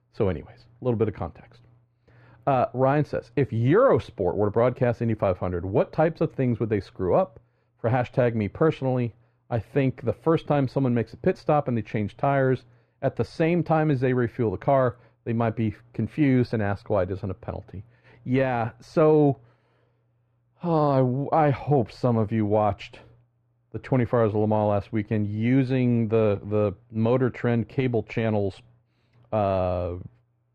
So, anyways, a little bit of context. Uh, Ryan says, if Eurosport were to broadcast Indy Five Hundred, what types of things would they screw up? For hashtag me personally, I think the first time someone makes a pit stop and they change tires. At the same time as they refuel the car, they might be confused and ask why it isn't a penalty. Yeah, so oh, I, w- I hope some of you watched the 24 Hours of Le Mans last weekend using the, the Motor Trend Cable Channels uh,